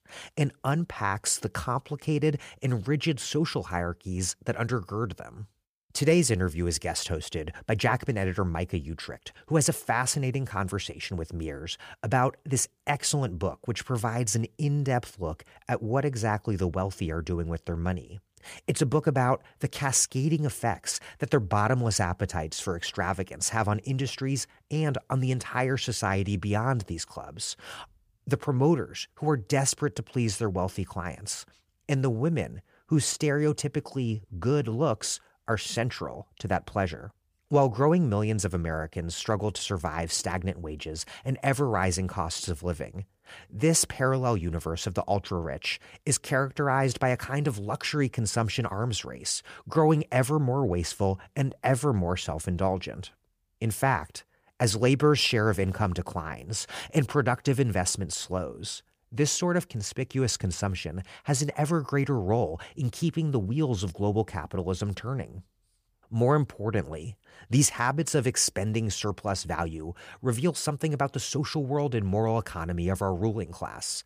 and unpacks the complicated and rigid social hierarchies that undergird them. Today's interview is guest hosted by Jacobin editor Micah Utrecht, who has a fascinating conversation with Mears about this excellent book, which provides an in-depth look at what exactly the wealthy are doing with their money. It's a book about the cascading effects that their bottomless appetites for extravagance have on industries and on the entire society beyond these clubs. The promoters who are desperate to please their wealthy clients, and the women whose stereotypically good looks are central to that pleasure. While growing millions of Americans struggle to survive stagnant wages and ever rising costs of living, this parallel universe of the ultra rich is characterized by a kind of luxury consumption arms race growing ever more wasteful and ever more self indulgent. In fact, as labor's share of income declines and productive investment slows, this sort of conspicuous consumption has an ever greater role in keeping the wheels of global capitalism turning. More importantly, these habits of expending surplus value reveal something about the social world and moral economy of our ruling class,